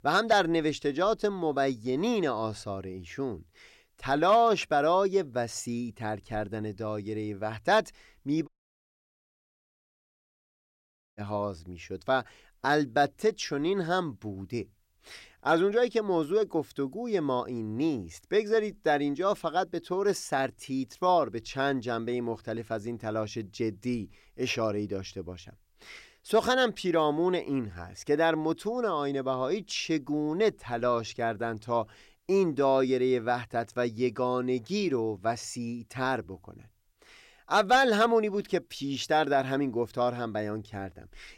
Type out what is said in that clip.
و هم در نوشتجات مبینین آثار ایشون تلاش برای وسیع تر کردن دایره وحدت میبایستی لحاظ میشد و البته چنین هم بوده از اونجایی که موضوع گفتگوی ما این نیست بگذارید در اینجا فقط به طور سرتیتروار به چند جنبه مختلف از این تلاش جدی اشارهی داشته باشم سخنم پیرامون این هست که در متون آینه چگونه تلاش کردند تا این دایره وحدت و یگانگی رو وسیع تر بکنن اول همونی بود که پیشتر در همین گفتار هم بیان کردم